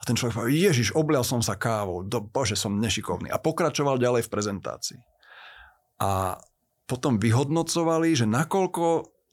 a ten človek hovorí, Ježiš, oblial som sa kávou, do bože, som nešikovný. A pokračoval ďalej v prezentácii. A potom vyhodnocovali, že nakoľko